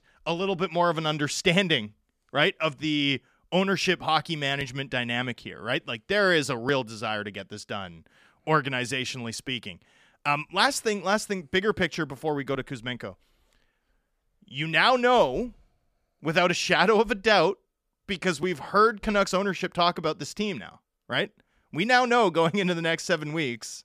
a little bit more of an understanding, right, of the... Ownership hockey management dynamic here, right? Like, there is a real desire to get this done, organizationally speaking. Um, last thing, last thing, bigger picture before we go to Kuzmenko. You now know, without a shadow of a doubt, because we've heard Canucks ownership talk about this team now, right? We now know going into the next seven weeks